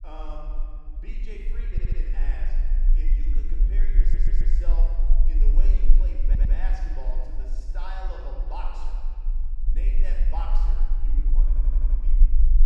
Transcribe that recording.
Um, BJ Freeman asked if you could compare yourself in the way you play basketball to the style of a boxer. Name that boxer you would want to be.